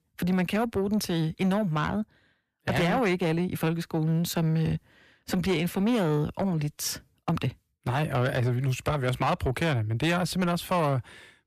Fordi man kan jo bruge den til enormt meget. Og ja. det er jo ikke alle i folkeskolen, som, som bliver informeret ordentligt om det. Nej, og altså nu spørger vi også meget provokerende, men det er simpelthen også for at